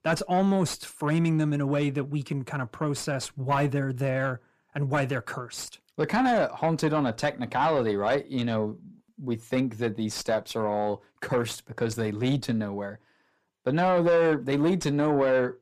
that's almost framing them in a way that we can kind of process why they're there and why they're cursed they're kind of haunted on a technicality, right? You know, we think that these steps are all cursed because they lead to nowhere, but no, they they lead to nowhere